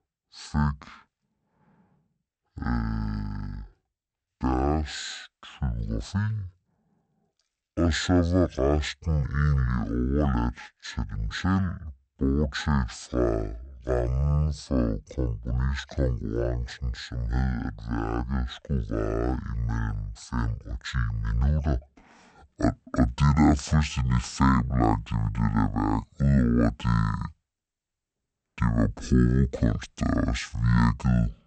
fik Øh, deres typografi, og så var resten egentlig overladt til dem selv, bortset fra rammen for komponistkonkurrencen, som hed, at værket skulle vare imellem 5 og 10 minutter. Og, og det der er fuldstændig fabelagtigt ved det der værk, udover det det var provokunst, der også virkede,